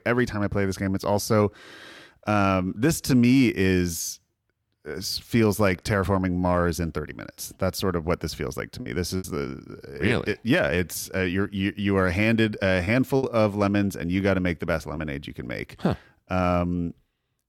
every time I play this game. It's also um, This to me is it feels like terraforming Mars in thirty minutes. That's sort of what this feels like to me. This is the really? it, it, yeah. It's uh, you're you you are handed a handful of lemons and you got to make the best lemonade you can make. Huh. Um,